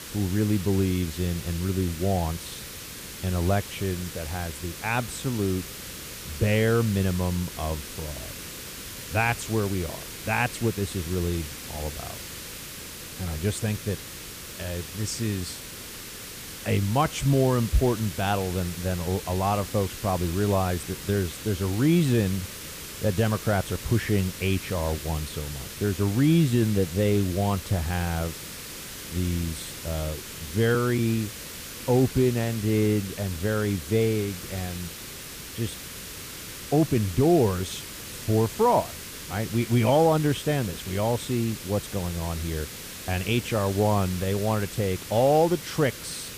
who really believes in and really wants an election that has the absolute bare minimum of fraud. That's where we are. That's what this is really all about. And I just think that uh, this is a much more important battle than, than a lot of folks probably realize. That there's, there's a reason that Democrats are pushing HR one so much. There's a reason that they want to have these uh, very open ended and very vague and just open doors for fraud right we, we all understand this we all see what's going on here and hr1 they wanted to take all the tricks